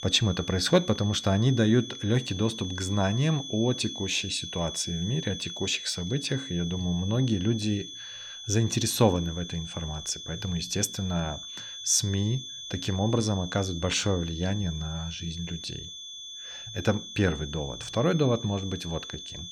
Почему это происходит? Потому что они дают легкий доступ к знаниям о текущей ситуации в мире, о текущих событиях. И я думаю, многие люди заинтересованы в этой информации. Поэтому, естественно, СМИ таким образом оказывают большое влияние на жизнь людей. Это первый довод. Второй довод может быть вот каким.